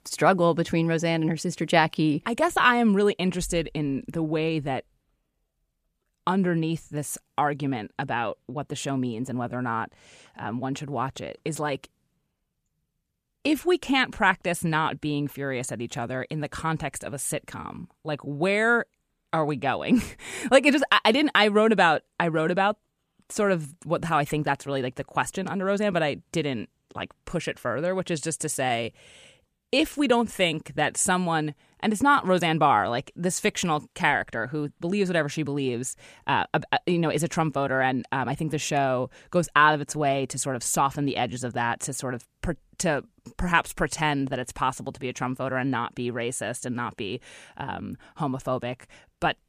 struggle between Roseanne and her sister Jackie. I guess I am really interested in the way that Underneath this argument about what the show means and whether or not um, one should watch it is like if we can't practice not being furious at each other in the context of a sitcom, like where are we going like it just I, I didn't I wrote about I wrote about sort of what how I think that's really like the question under Roseanne, but I didn't like push it further, which is just to say. If we don't think that someone—and it's not Roseanne Barr, like this fictional character who believes whatever she believes—you uh, know—is a Trump voter, and um, I think the show goes out of its way to sort of soften the edges of that, to sort of per- to perhaps pretend that it's possible to be a Trump voter and not be racist and not be um, homophobic, but